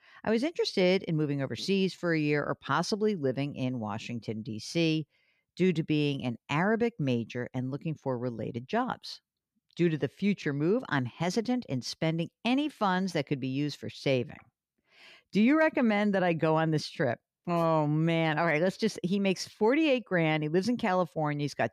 I was interested in moving overseas for a year or possibly living in Washington, D.C., due to being an Arabic major and looking for related jobs. Due to the future move, I'm hesitant in spending any funds that could be used for saving. Do you recommend that I go on this trip? Oh, man. All right. Let's just. He makes 48 grand. He lives in California. He's got